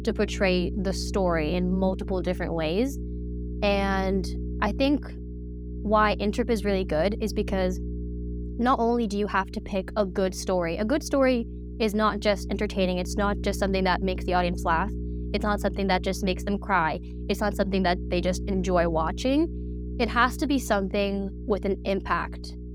to portray the story in multiple different ways. And I think why Interp is really good is because not only do you have to pick a good story, a good story is not just entertaining. It's not just something that makes the audience laugh. It's not something that just makes them cry. It's not something that they just enjoy watching. It has to be something with an impact.